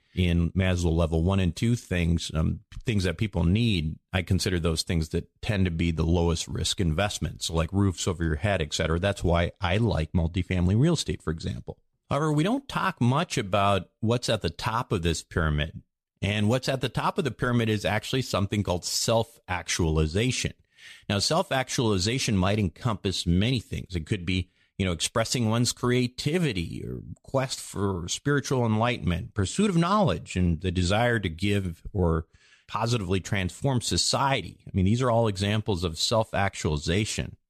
in Maslow level one and two things—things um, things that people need. I consider those things that tend to be the lowest risk investments, like roofs over your head, et cetera. That's why I like multifamily real estate, for example. However, we don't talk much about what's at the top of this pyramid, and what's at the top of the pyramid is actually something called self-actualization. Now, self-actualization might encompass many things; it could be you know, expressing one's creativity, or quest for spiritual enlightenment, pursuit of knowledge, and the desire to give or positively transform society. I mean, these are all examples of self-actualization.